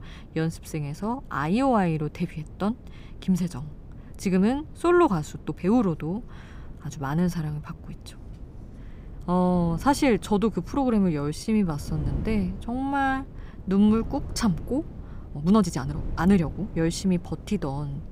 연습생에서 아이오아이로 데뷔했던 김세정. 지금은 솔로 가수 또 배우로도 아주 많은 사랑을 받고 있죠. 어 사실 저도 그 프로그램을 열심히 봤었는데 정말 눈물 꾹 참고 무너지지 않으러, 않으려고 열심히 버티던